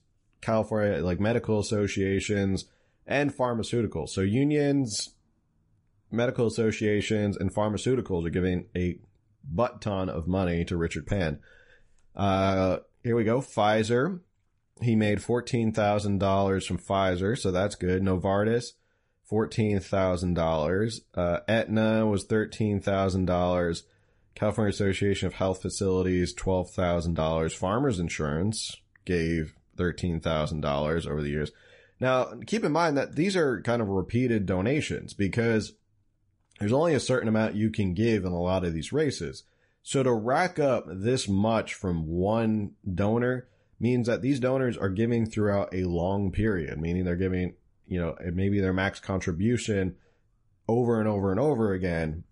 California, like medical associations and pharmaceuticals. So, unions, medical associations, and pharmaceuticals are giving a butt ton of money to Richard Penn. Uh, here we go. Pfizer, he made $14,000 from Pfizer. So, that's good. Novartis. $14000 uh, etna was $13000 california association of health facilities $12000 farmers insurance gave $13000 over the years now keep in mind that these are kind of repeated donations because there's only a certain amount you can give in a lot of these races so to rack up this much from one donor means that these donors are giving throughout a long period meaning they're giving you know, it may be their max contribution over and over and over again.